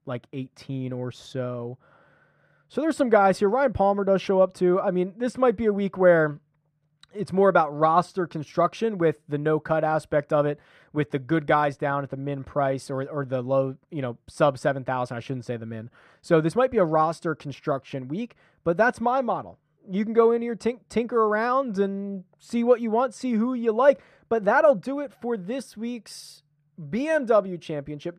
like eighteen or so. So there's some guys here. Ryan Palmer does show up too. I mean, this might be a week where it's more about roster construction with the no cut aspect of it, with the good guys down at the min price or or the low, you know, sub seven thousand. I shouldn't say the min. So this might be a roster construction week. But that's my model. You can go in here, tink, tinker around and see what you want, see who you like. But that'll do it for this week's BMW Championship.